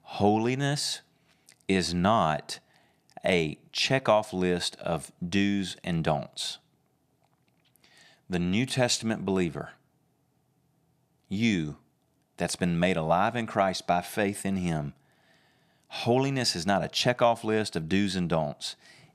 Holiness is not a check-off list of do's and don'ts. The New Testament believer, you that's been made alive in Christ by faith in him, holiness is not a check off list of do's and don'ts.